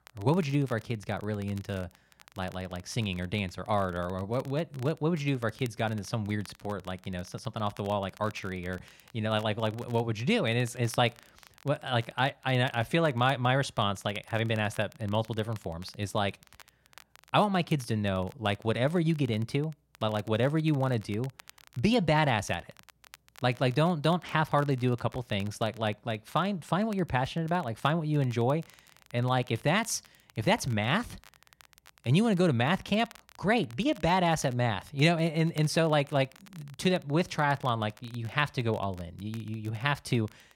or what would you do if our kids got really into like, like like singing or dance or art or, or what, what, what what would you do if our kids got into some weird sport like you know something off the wall like archery or you know like, like, like what would you do? and it's, it's like what, like I, I, I feel like my, my response like having been asked that in multiple different forms is like I want my kids to know like whatever you get into, like, like whatever you want to do, be a badass at it. like like don't don't half-heartedly do a couple things like like like find find what you're passionate about, like find what you enjoy and like if that's if that's math, and you want to go to math camp? Great, be a badass at math, you know. And, and, and so like like to that with triathlon, like you have to go all in. You, you you have to